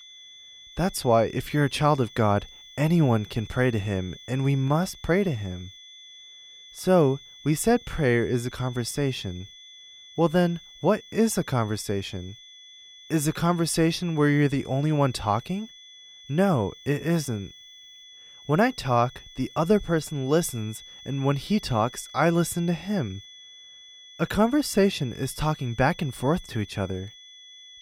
That's why, if you're a child of God, anyone can pray to Him, and we must pray to Him. So, we said prayer is a conversation. Well then, what is a conversation? Is a conversation where you're the only one talking? No, it isn't. When I talk, the other person listens, and when he talks, I listen to him. A conversation is talking back and forth to each other.